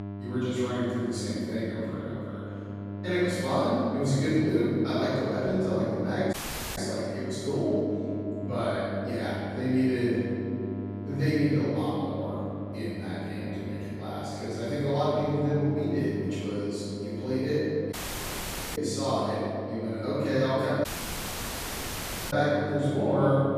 You were just running through the same thing over and over. And it was fun. It was a good loop. I liked the weapons. I liked the mechs. Like it was cool. But yeah, they needed they needed a lot more in that game to make it last. Because I think a lot of people did what we did, which was you played it, you saw it, you went, "Okay, I'll come back when there's more,"